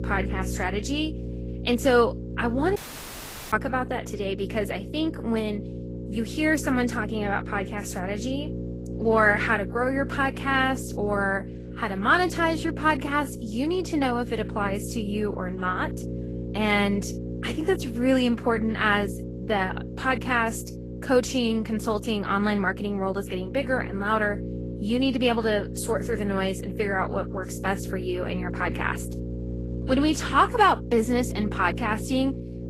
podcast strategy. And so I wanted talk about that today because I think when you hear someone talking about podcast strategy, or how to grow your podcast or how to monetize your podcast, you need to know if it applies to you or not. And I think that's really important as the podcast, coaching, consulting, online marketing world is getting bigger and louder. You need to be able to sort through the noise and figure out what works best for you and your podcast. When we talk about business and podcasting,